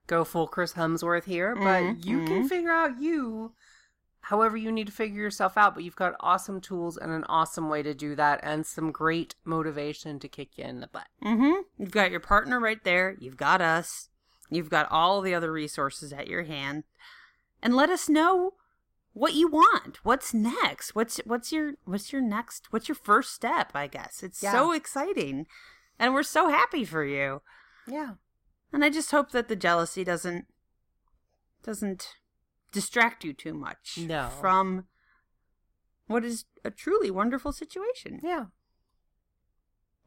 go full Chris Hemsworth here, mm-hmm. but you mm-hmm. can figure out you however you need to figure yourself out, but you've got awesome tools and an awesome way to do that and some great motivation to kick you in the butt. Mm-hmm. You've got your partner right there. You've got us. You've got all the other resources at your hand and let us know what you want. What's next? What's what's your what's your next? What's your first step, I guess? It's yeah. so exciting. And we're so happy for you. Yeah. And I just hope that the jealousy doesn't doesn't distract you too much no. from what is a truly wonderful situation. Yeah.